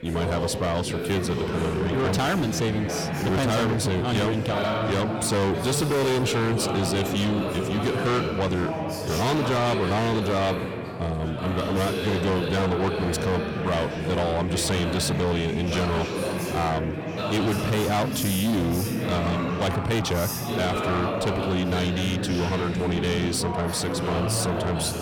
you might have a spouse or kids that depend on your income. Your retirement savings. Retirement savings on yep. on your income. Yep. So disability insurance is if you if you get hurt whether you're on the job or not on the job. Um, I'm, I'm not going to go down the workman's comp route at all. I'm just saying disability in general. Um, it would pay out to you um, like a paycheck after typically 90 to 120 days, sometimes six months, sometimes